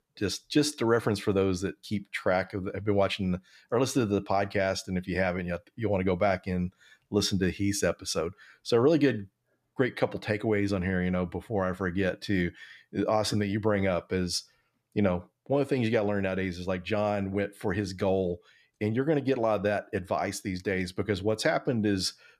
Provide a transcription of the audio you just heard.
just just a reference for those that keep track of the, have been watching the, or listening to the podcast, and if you haven't yet, you'll, you'll want to go back and listen to Heath's episode. So a really good. Great couple of takeaways on here, you know. Before I forget, to awesome that you bring up is, you know, one of the things you got to learn nowadays is like John went for his goal, and you're going to get a lot of that advice these days because what's happened is